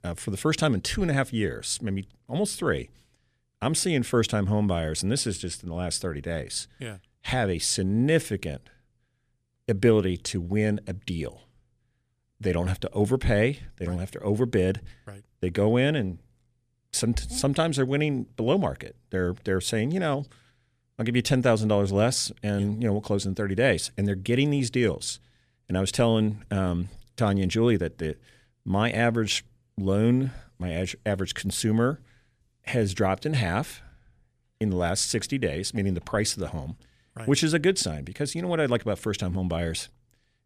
uh, for the first time in two and a half years, maybe almost three, I'm seeing first-time homebuyers, and this is just in the last 30 days. Yeah, have a significant ability to win a deal. They don't right. have to overpay. They right. don't have to overbid. Right. They go in and. Sometimes they're winning below market. They're, they're saying, you know, I'll give you $10,000 less and, you know, we'll close in 30 days. And they're getting these deals. And I was telling um, Tanya and Julie that the, my average loan, my average consumer has dropped in half in the last 60 days, meaning the price of the home, right. which is a good sign. Because, you know, what I like about first time home buyers